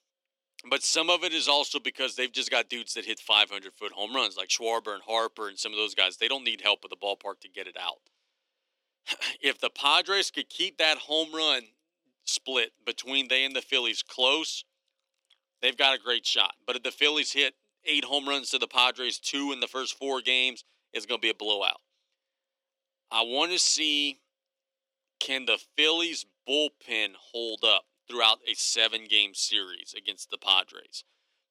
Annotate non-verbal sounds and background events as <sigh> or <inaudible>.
But some of it is also because they've just got dudes that hit 500 foot home runs, like Schwarber and Harper, and some of those guys. They don't need help with the ballpark to get it out. <laughs> if the Padres could keep that home run split between they and the Phillies close, they've got a great shot. But if the Phillies hit. Eight home runs to the Padres, two in the first four games is going to be a blowout. I want to see can the Phillies bullpen hold up throughout a seven game series against the Padres?